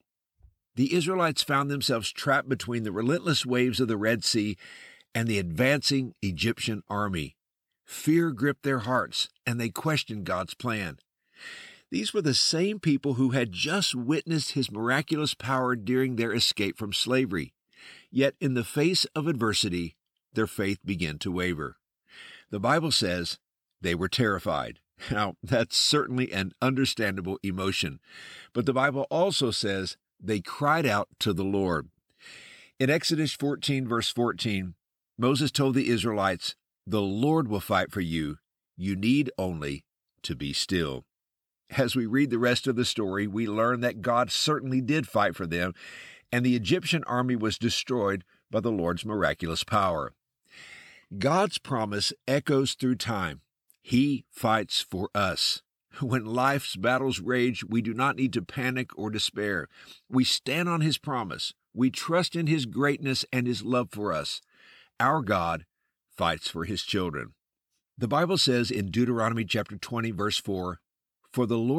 The Israelites found themselves trapped between the relentless waves of the Red Sea and the advancing Egyptian army. Fear gripped their hearts and they questioned God's plan. These were the same people who had just witnessed his miraculous power during their escape from slavery, yet in the face of adversity, Their faith began to waver. The Bible says they were terrified. Now, that's certainly an understandable emotion. But the Bible also says they cried out to the Lord. In Exodus 14, verse 14, Moses told the Israelites, The Lord will fight for you. You need only to be still. As we read the rest of the story, we learn that God certainly did fight for them, and the Egyptian army was destroyed by the Lord's miraculous power. God's promise echoes through time. He fights for us. When life's battles rage, we do not need to panic or despair. We stand on his promise. We trust in his greatness and his love for us. Our God fights for his children. The Bible says in Deuteronomy chapter 20 verse 4, "For the